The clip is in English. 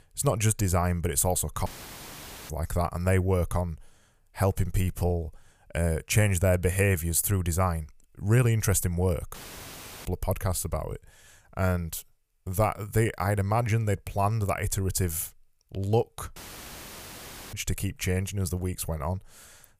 it's not just design, but it's also copywriting things like that. And they work on helping people uh, change their behaviours through design. Really interesting work. couple of podcasts about it, and that they I'd imagine they'd planned that iterative. Look message to keep changing as the weeks went on.